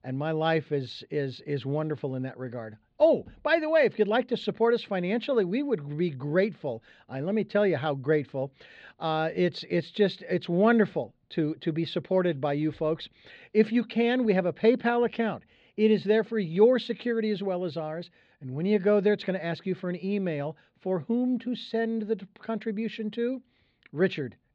And my life is is is wonderful in that regard. Oh, by the way, if you'd like to support us financially, we would be grateful. Uh, let me tell you how grateful. Uh, it's it's just it's wonderful. To, to be supported by you folks. If you can, we have a PayPal account. It is there for your security as well as ours. And when you go there, it's going to ask you for an email for whom to send the t- contribution to Richard